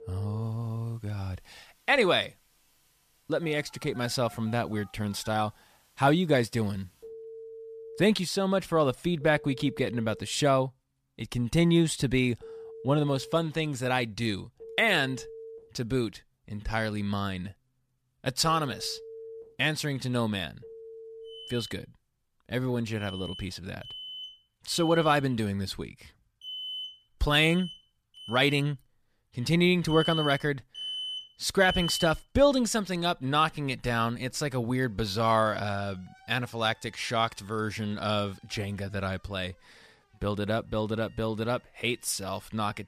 Oh God, anyway, let me extricate myself from that weird turnstile. How are you guys doing? Thank you so much for all the feedback we keep getting about the show. It continues to be. One of the most fun things that I do, and to boot, entirely mine. Autonomous, answering to no man. Feels good. Everyone should have a little piece of that. So, what have I been doing this week? Playing, writing, continuing to work on the record, scrapping stuff, building something up, knocking it down. It's like a weird, bizarre, uh, anaphylactic, shocked version of Jenga that I play build it up build it up build it up hate self knock it